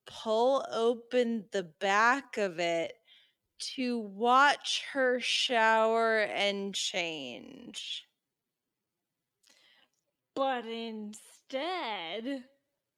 pull open the back of it to watch her shower and change. But instead